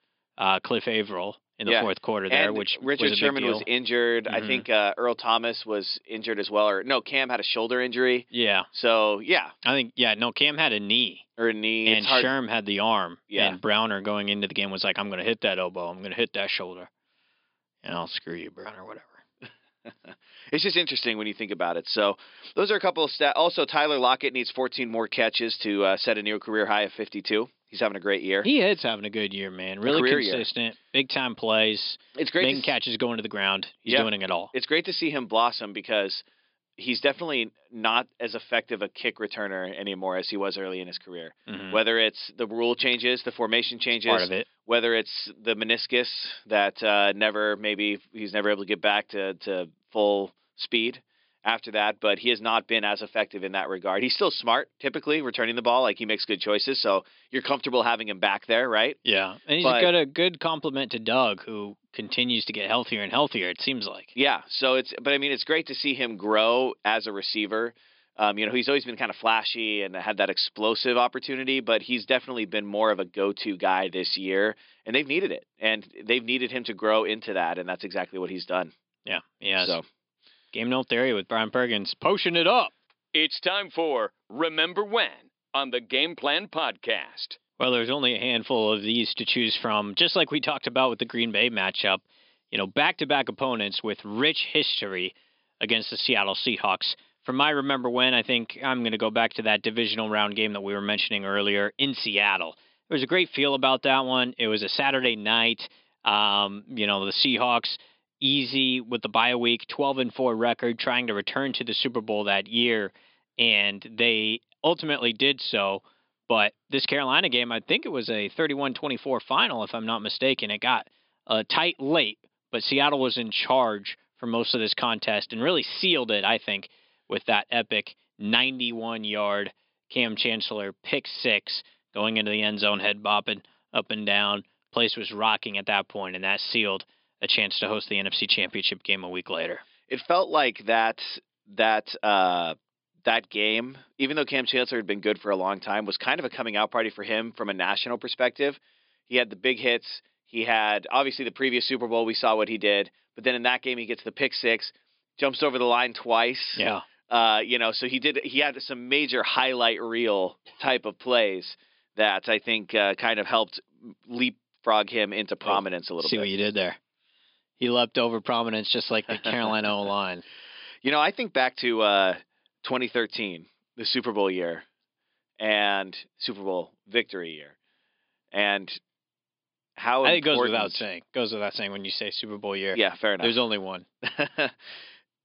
uh, Cliff Averill in the yeah. fourth quarter there, and which Richard was a Sherman big deal. was injured. Mm-hmm. I think uh, Earl Thomas was injured as well, or no, Cam had a shoulder injury. Yeah. So yeah. I think yeah, no, Cam had a knee. Or a knee and Sherm had the arm. Yeah. And Browner going into the game was like, I'm gonna hit that elbow, I'm gonna hit that shoulder. And I'll screw you, bro, or whatever. It's just interesting when you think about it. So, those are a couple of stats. Also, Tyler Lockett needs 14 more catches to uh, set a new career high of 52. He's having a great year. He is having a good year, man. Really career consistent, big time plays. It's great main to see- catches going to the ground. He's yeah. doing it all. It's great to see him blossom because. He's definitely not as effective a kick returner anymore as he was early in his career. Mm-hmm. Whether it's the rule changes, the formation changes, it. whether it's the meniscus that uh, never, maybe he's never able to get back to, to full speed. After that, but he has not been as effective in that regard. He's still smart, typically, returning the ball. Like he makes good choices. So you're comfortable having him back there, right? Yeah. And he's got a good compliment to Doug, who continues to get healthier and healthier, it seems like. Yeah. So it's, but I mean, it's great to see him grow as a receiver. Um, You know, he's always been kind of flashy and had that explosive opportunity, but he's definitely been more of a go to guy this year. And they've needed it. And they've needed him to grow into that. And that's exactly what he's done. Yeah. Yeah. So. Game Note Theory with Brian Perkins. Potion it up. It's time for Remember When on the Game Plan Podcast. Well, there's only a handful of these to choose from, just like we talked about with the Green Bay matchup. You know, back to back opponents with rich history against the Seattle Seahawks. From my Remember When, I think I'm going to go back to that divisional round game that we were mentioning earlier in Seattle. There was a great feel about that one. It was a Saturday night. Um, you know, the Seahawks. Easy with the bye week 12 and four record trying to return to the Super Bowl that year, and they ultimately did so. But this Carolina game, I think it was a 31 24 final, if I'm not mistaken. It got a tight late, but Seattle was in charge for most of this contest and really sealed it, I think, with that epic 91 yard Cam Chancellor pick six going into the end zone, head bopping up and down. Place was rocking at that point, and that sealed. A chance to host the NFC Championship game a week later. It felt like that that uh, that game, even though Cam Chancellor had been good for a long time, was kind of a coming out party for him from a national perspective. He had the big hits. He had, obviously, the previous Super Bowl, we saw what he did. But then in that game, he gets the pick six, jumps over the line twice. Yeah. Uh, you know, so he did, he had some major highlight reel type of plays that I think uh, kind of helped leapfrog him into prominence oh, a little see bit. See what you did there. He leapt over prominence just like the Carolina O line. You know, I think back to uh twenty thirteen, the Super Bowl year and Super Bowl victory year. And how I think important it goes without saying goes without saying when you say Super Bowl year. Yeah, fair enough there's only one.